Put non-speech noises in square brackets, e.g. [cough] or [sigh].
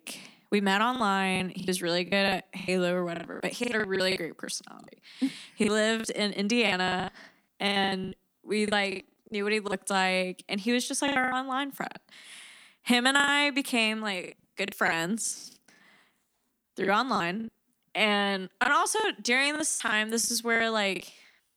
we met online. He was really good at Halo or whatever, but he had a really great personality. [laughs] he lived in Indiana and we like knew what he looked like. And he was just like our online friend. Him and I became like, good friends through online and and also during this time this is where like